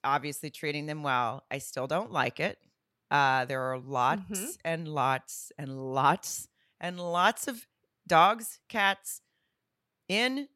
obviously treating them well i still don't like it uh, there are lots mm-hmm. and lots and lots and lots of dogs cats in